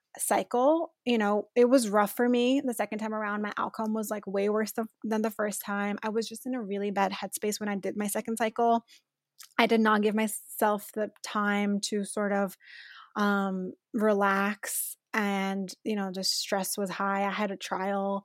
cycle. you know, it was rough for me the second time around my outcome was like way worse than the first time. I was just in a really bad headspace when I did my second cycle. I did not give myself the time to sort of um, relax. And you know the stress was high. I had a trial